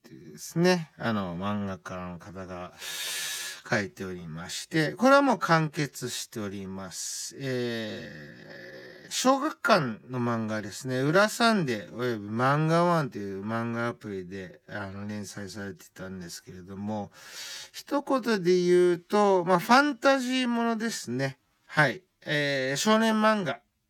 です、ね、あの漫画家の方が書いておりましてこれはもう完結しております、えー、小学館の漫画ですね「うさんで」および「漫画1」という漫画アプリであの連載されていたんですけれども一言で言うと、まあ、ファンタジーものですねはい、えー、少年漫画